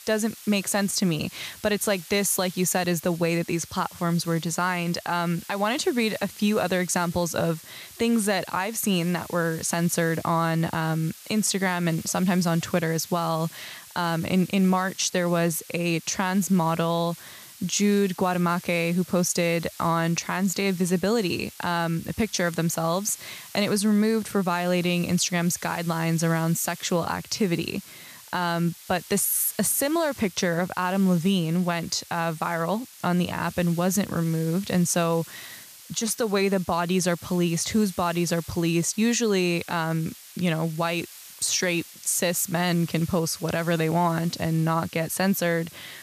doesn't make sense to me. But it's like this, like you said, is the way that these platforms were designed. Um, I wanted to read a few other examples of things that I've seen that were censored on um, Instagram and sometimes on Twitter as well. Um, in, in March, there was a trans model, Jude Guadamache, who posted on Trans Day of Visibility, um, a picture of themselves. And it was removed for violating Instagram's guidelines around sexual activity um, but this a similar picture of Adam Levine went uh, viral on the app and wasn't removed and so just the way the bodies are policed whose bodies are policed usually um, you know white straight, cis men can post whatever they want and not get censored,